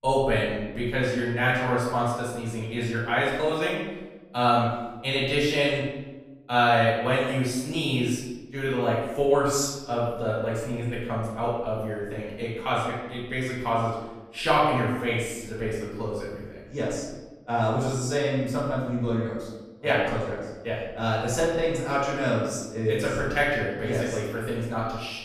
open because your natural response to sneezing is your eyes closing. Um, in addition. Uh, when you sneeze due to the like force of the like sneeze that comes out of your thing, it causes it, it basically causes shock in your face to basically close everything. Yes. Uh, which is the same sometimes when you blow your nose. Yeah. You close your eyes. Yeah. Uh, to send things out your nose is. It's a protectorate basically yes. for things not to